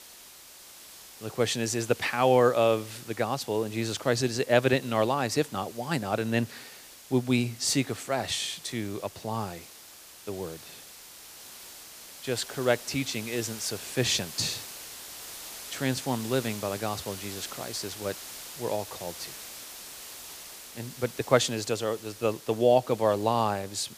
The question is, is the power of the gospel in Jesus Christ, is it evident in our lives? If not, why not? And then would we seek afresh to apply the word? Just correct teaching isn't sufficient. Transformed living by the gospel of Jesus Christ is what we're all called to. And, but the question is, does, our, does the, the walk of our lives